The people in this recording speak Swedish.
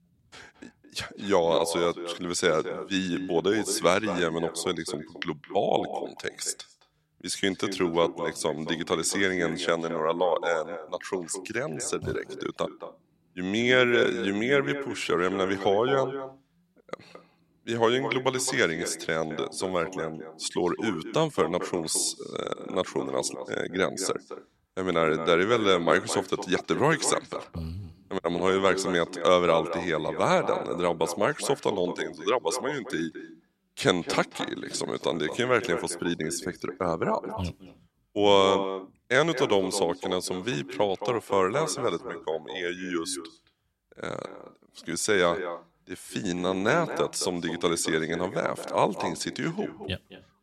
Ja, alltså jag skulle väl säga vi, både i Sverige men också liksom på global kontext. Vi ska ju inte tro att liksom, digitaliseringen känner några la- äh, nationsgränser direkt utan... Ju mer, ju mer vi pushar, och jag menar vi har ju en... Vi har ju en globaliseringstrend som verkligen slår utanför nations, äh, nationernas äh, gränser. Jag menar, där är väl Microsoft ett jättebra exempel. Mm. Menar, man har ju verksamhet överallt i hela världen. Drabbas Microsoft av någonting så drabbas man ju inte i Kentucky liksom utan det kan ju verkligen få spridningseffekter överallt. Mm. Och en av de sakerna som vi pratar och föreläser väldigt mycket om är ju just, vi eh, säga, det fina nätet som digitaliseringen har vävt. Allting sitter ju ihop.